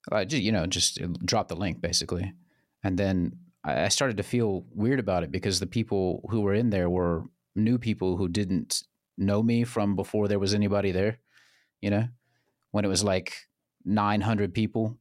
Just you know, just drop the link basically, and then I started to feel weird about it because the people who were in there were new people who didn't know me from before there was anybody there. You know, when it was like. 900 people.